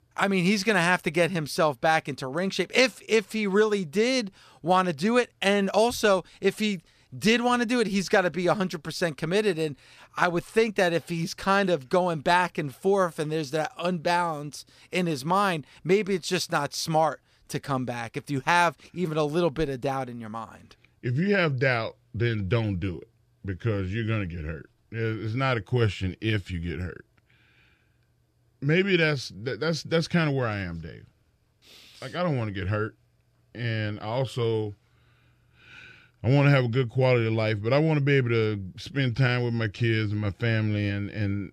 I mean, he's going to have to get himself back into ring shape if if he really did want to do it and also if he did want to do it he's got to be 100% committed and i would think that if he's kind of going back and forth and there's that unbalance in his mind maybe it's just not smart to come back if you have even a little bit of doubt in your mind if you have doubt then don't do it because you're going to get hurt it's not a question if you get hurt maybe that's that's that's kind of where i am dave like i don't want to get hurt and also, I want to have a good quality of life, but I want to be able to spend time with my kids and my family and and,